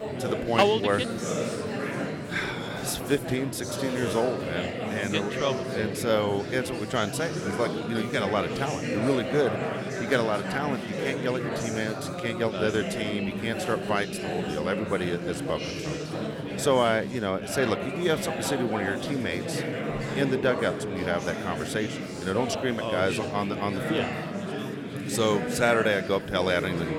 to the point oh, well, the where kid- he's 15 16 shit. years old okay. man don't and get in it, trouble kid. and so that's yeah, so what we're trying to say It's like you know you got a lot of talent you're really good you got a lot of talent you can't yell at your teammates you can't yell at uh-huh. the other team you can't start fights the whole deal everybody has spoken to him so I you know say look if you have something to say to one of your teammates in the dugouts when you have that conversation you know don't scream at oh, guys shit. on the on the field. Yeah so saturday i go up to la i don't even